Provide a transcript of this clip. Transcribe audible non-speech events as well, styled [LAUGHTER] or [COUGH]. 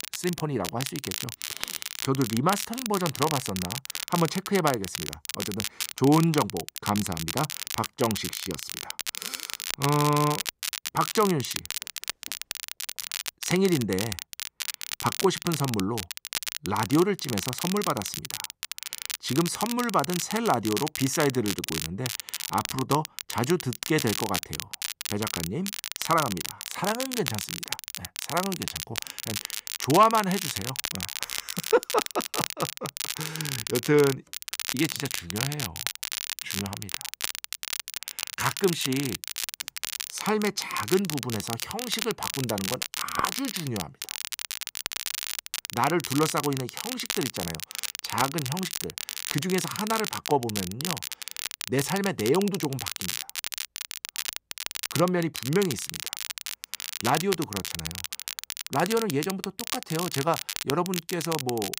심포니라고 할수 있겠죠. 저도 리마스터링 버전 들어봤었나? 한번 체크해 봐야겠습니다. 어쨌든 좋은 정보, 감사합니다. 박정식 씨였습니다. 어 박정윤 씨, 생일인데, 받고 싶은 선물로 라디오를 찜해서 선물 받았습니다. 지금 선물 받은 새 라디오로 비사이드를 듣고 있는데, 앞으로 더 자주 듣게 될것 같아요. 배작가님 사랑합니다 사랑은 괜찮습니다 네, 사랑은 괜찮고 좋아만 해주세요 네. [LAUGHS] 여튼 이게 진짜 중요해요 중요합니다 가끔씩 삶의 작은 부분에서 형식을 바꾼다는 건 아주 중요합니다 나를 둘러싸고 있는 형식들 있잖아요 작은 형식들 그중에서 하나를 바꿔보면요 내 삶의 내용도 조금 바뀝니다. 그런 면이 분명히 있습니다. 라디오도 그렇잖아요. 라디오는 예전부터 똑같아요. 제가 여러분께서 뭐,